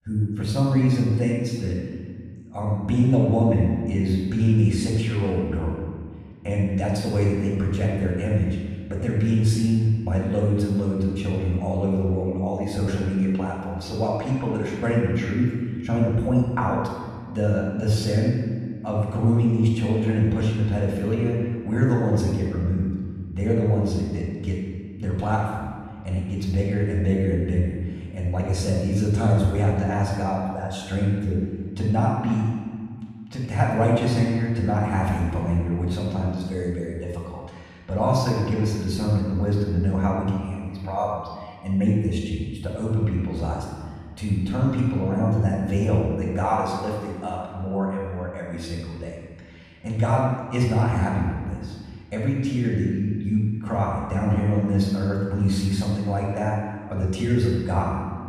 who for some reason thinks that um being a woman is being a 6-year-old girl and that's the way that they project their image but they're being seen by loads and loads of children all over the world on all these social media platforms so while people that are spreading the truth trying to point out the the sin of grooming these children and pushing the pedophilia, we're the ones that get removed. They're the ones that, that get their platform, and it gets bigger and bigger and bigger. And like I said, these are the times we have to ask God for that strength to to not be to have righteous anger, to not have hateful anger, which sometimes is very very difficult. But also to give us the discernment and the wisdom to know how we can handle these problems and make this change to open people's eyes to turn people around to that veil that God is lifting up more and more every single day. And God is not happy with this. Every tear that you you cry down here on this earth when you see something like that are the tears of God